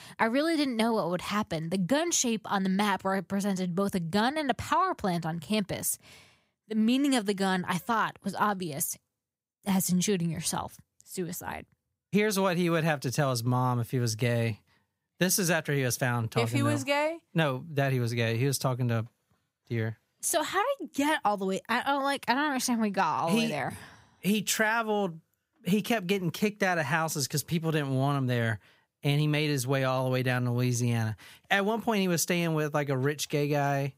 i really didn't know what would happen the gun shape on the map where represented both a gun and a power plant on campus the meaning of the gun i thought was obvious as in shooting yourself suicide here's what he would have to tell his mom if he was gay this is after he was found talking to if he to, was gay no that he was gay he was talking to dear so how did i get all the way i don't like i don't understand how we got all the way there he traveled he kept getting kicked out of houses because people didn't want him there, and he made his way all the way down to Louisiana. At one point, he was staying with like a rich gay guy,